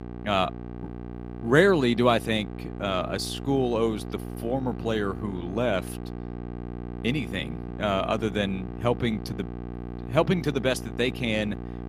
uh, Rarely do I think uh, a school owes the former player who left anything uh, other than helping to the helping to the best that they can